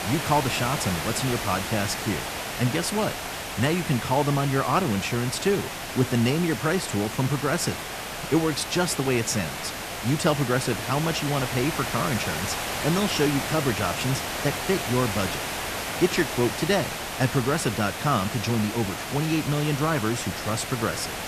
you call the shots on what's in your podcast queue. And guess what? Now you can call them on your auto insurance too with the Name Your Price tool from Progressive. It works just the way it sounds. You tell Progressive how much you want to pay for car insurance, and they'll show you coverage options that fit your budget. Get your quote today at progressive.com to join the over 28 million drivers who trust Progressive.